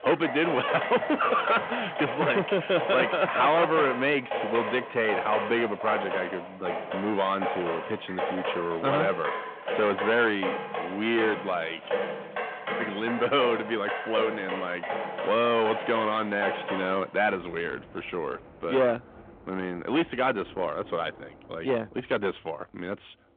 hope it did well because like, like however it makes will dictate how big of a project i could like move on to or pitch in the future or whatever uh-huh. so it's very weird like like limbo to be like floating in like whoa what's going on next you know that is weird for sure but yeah i mean at least it got this far that's what i think like yeah. at least got this far i mean that's